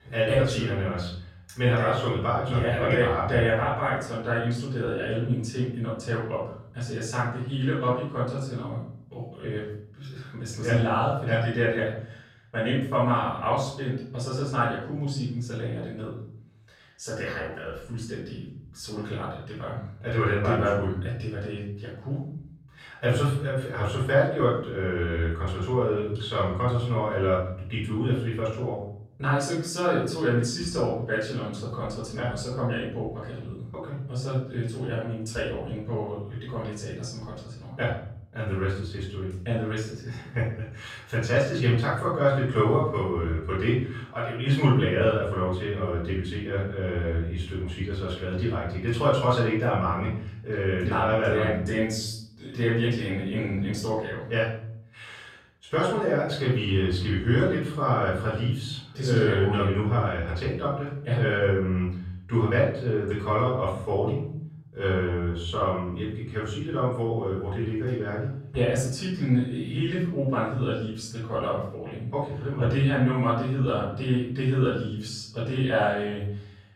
alle partierne også, men da, har bare sunget bariton, sådan, ja, ikke bare. Men... Da jeg var bariton, der instuderede jeg alle mine ting en oktav op. Altså jeg sang det hele op i kontra til noget, og, øh, hvad skal man ja. sige, lejet. fordi ja. det der der var nemt for mig, og afspændt. Og så så snart jeg kunne musikken, så lagde jeg det ned. Så det har jo været fuldstændig solklart, at det var. At det var den vej var at skulle? At det var det, jeg kunne. Er du så, er, har du så færdiggjort øh, konservatoriet som kontratenor, eller gik du ud efter de første to år? Nej, så, så tog jeg mit sidste år på Bacheloren som kontratenor, ja. og så kom jeg ind på Operakademiet. Okay. Og så øh, tog jeg mine tre år ind på det Teater som kontratenor. Ja, and the rest is history. And the rest is history. Fantastisk. Jamen tak for at gøre os lidt klogere på, på det. Og det er jo en lille smule blæret at få lov til at debutere øh, i et stykke musik, der så er skrevet direkte. Det tror jeg trods alt ikke, der er mange. Øh, det, Nej, plejer at være det, er en, det er en st- det er virkelig en, en en stor gave. Ja. Spørgsmålet er, skal vi skal vi høre lidt fra fra Leaves? Det synes jeg, er når idé. vi nu har har talt om det. Ja. Øhm, du har valgt uh, The Color of Falling, øh, som ja, kan du sige lidt om hvor uh, hvor det ligger i værket? Ja, altså titlen hele operen hedder Leaves The Color of Falling. Okay, på den måde. Og det her nummer, det hedder det det hedder Leaves, og det er øh,